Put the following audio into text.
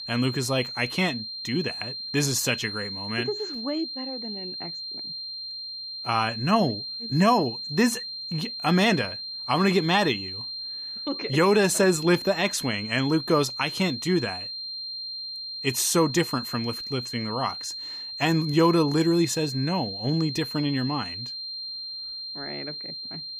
And Luke is like, I can't do that. This is such a great moment. See, this is way better than an X Wing. Uh no no this Amanda I'm gonna get mad at you. Okay. Yoda says lift the X-wing and Luke goes I can't do that. It's so different from lift, lifting the rocks, and Yoda literally says no only different in your mind. All right okay fine. Right.